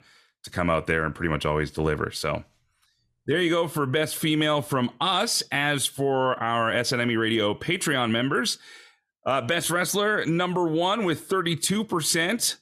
to come out there and pretty much always deliver. So. There you go for best female from us. As for our SNME Radio Patreon members, Uh, best wrestler, number one with